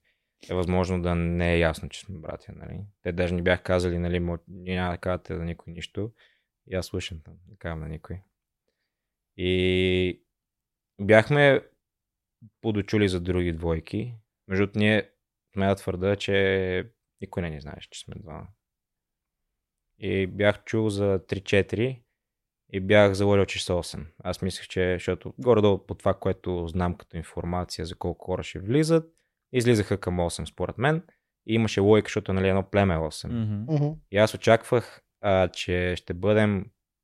е възможно да не е ясно, че сме братя. Нали? Те даже ни бях казали, нали, може... няма да казате за никой нищо. И аз слушам там, не казвам на никой. И бяхме подочули за други двойки. Между ние сме твърда, че никой не ни знаеш, че сме двама. И бях чул за 3-4 и бях заводил че са 8. Аз мислех, че, защото горе-долу по това, което знам като информация, за колко хора ще влизат, излизаха към 8, според мен. И имаше логика, защото нали, едно племе 8. Mm-hmm. И аз очаквах, а, че ще бъдем